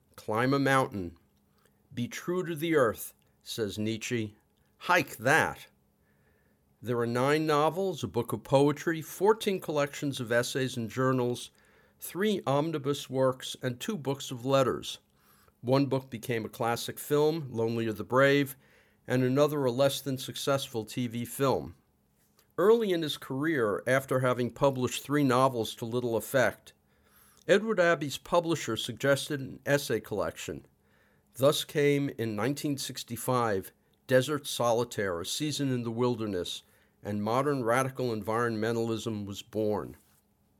climb a mountain. Be true to the earth, says Nietzsche. Hike that. There are nine novels, a book of poetry, fourteen collections of essays and journals, three omnibus works, and two books of letters. One book became a classic film, Lonely of the Brave, and another a less than successful TV film. Early in his career, after having published three novels to little effect, Edward Abbey's publisher suggested an essay collection. Thus came in 1965, Desert Solitaire, A Season in the Wilderness, and modern radical environmentalism was born.